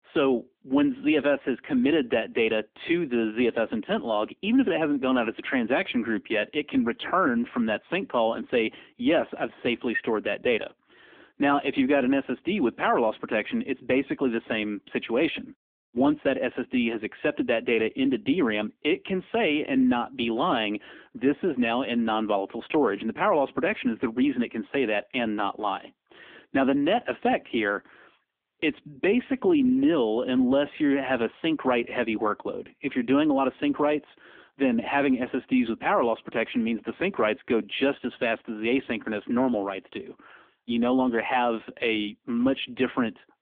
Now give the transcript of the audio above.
So, when ZFS has committed that data to the ZFS intent log, even if it hasn't gone out as a transaction group yet, it can return from that sync call and say, Yes, I've safely stored that data. Now, if you've got an SSD with power loss protection, it's basically the same situation once that ssd has accepted that data into dram it can say and not be lying this is now in non-volatile storage and the power loss protection is the reason it can say that and not lie now the net effect here it's basically nil unless you have a sync write heavy workload if you're doing a lot of sync writes then having ssds with power loss protection means the sync writes go just as fast as the asynchronous normal writes do you no longer have a much different